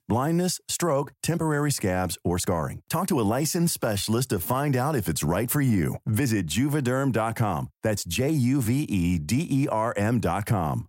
blindness, stroke, temporary scabs, or scarring. Talk to a licensed specialist to find out if it's right for you. Visit juvederm.com. That's J U V E. D-E-R-M.com.